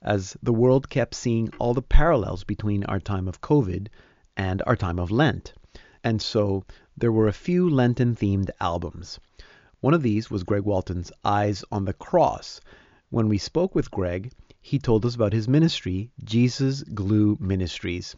as the world kept seeing all the parallels between our time of COVID and our time of Lent. And so, there were a few Lenten themed albums. One of these was Greg Walton's Eyes on the Cross. When we spoke with Greg, he told us about his ministry, Jesus Glue Ministries.